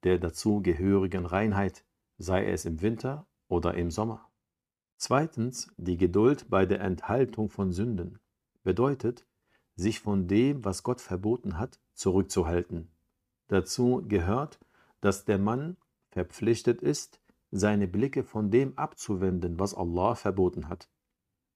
der dazugehörigen Reinheit, sei es im Winter oder im Sommer. Zweitens, die Geduld bei der Enthaltung von Sünden bedeutet, sich von dem, was Gott verboten hat, zurückzuhalten. Dazu gehört, dass der Mann verpflichtet ist, seine Blicke von dem abzuwenden, was Allah verboten hat,